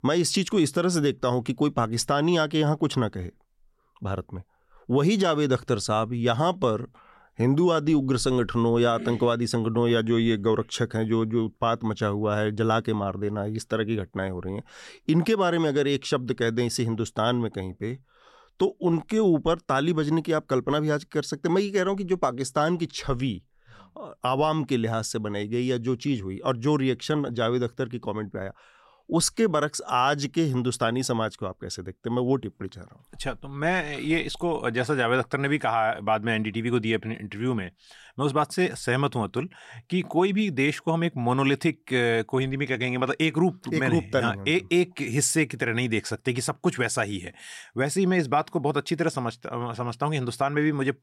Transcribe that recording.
मैं इस चीज़ को इस तरह से देखता हूँ कि कोई पाकिस्तानी आके यहाँ कुछ ना कहे भारत में वही जावेद अख्तर साहब यहाँ पर हिंदूवादी उग्र संगठनों या आतंकवादी संगठनों या जो ये गौरक्षक हैं जो जो उत्पात मचा हुआ है जला के मार देना इस तरह की घटनाएं हो रही हैं इनके बारे में अगर एक शब्द कह दें इसे हिंदुस्तान में कहीं पे तो उनके ऊपर ताली बजने की आप कल्पना भी आज कर सकते हैं मैं ये कह रहा हूँ कि जो पाकिस्तान की छवि आवाम के लिहाज से बनाई गई या जो चीज़ हुई और जो रिएक्शन जावेद अख्तर की कमेंट पे आया उसके बरक्स आज के हिंदुस्तानी समाज को आप कैसे देखते हैं मैं वो टिप्पणी चाह रहा हूँ अच्छा तो मैं ये इसको जैसा जावेद अख्तर ने भी कहा बाद में एन को दिए अपने इंटरव्यू में मैं उस बात से सहमत हूँ अतुल कि कोई भी देश को हम एक मोनोलिथिक को हिंदी में क्या कहेंगे मतलब एक रूप में एक हिस्से की तरह नहीं देख सकते कि सब कुछ वैसा ही है वैसे ही मैं इस बात को बहुत अच्छी तरह समझ समझता हूँ कि हिंदुस्तान में भी मुझे